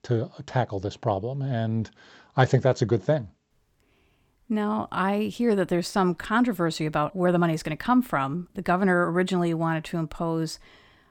to tackle this problem, and I think that's a good thing. Now, I hear that there's some controversy about where the money is going to come from. The governor originally wanted to impose